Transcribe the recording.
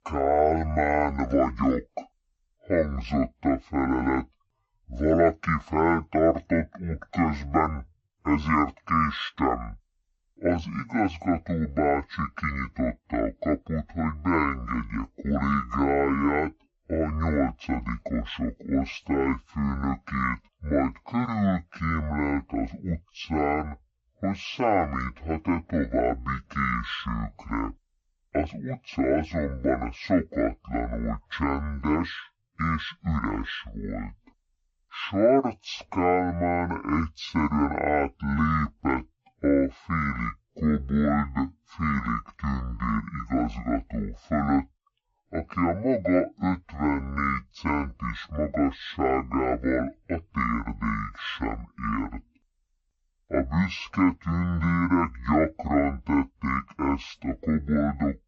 Kálmán vagyok, hangzott a felelet. Valaki feltartott útközben, ezért késtem. Az igazgató bácsi kinyitotta a kaput, hogy beengedje kollégáját, a nyolcadikosok osztályfőnökét, majd körülkémlelt az utcán, hogy számíthat-e további későkre. Az utca azonban szokatlanul csendes és üres volt. Schwarz Kálmán egyszerűen átlépett a félig kobold, félig tündér igazgató fölött, aki a maga 54 centis magasságával a térdéig sem ért. A büszke tündérek gyakran tették ezt a